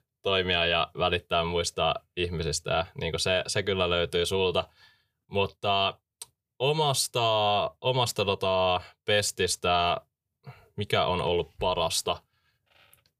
toimia ja välittää muista ihmisistä. Ja niin kuin se, se kyllä löytyy sulta. Mutta omasta, omasta tota pestistä, mikä on ollut parasta?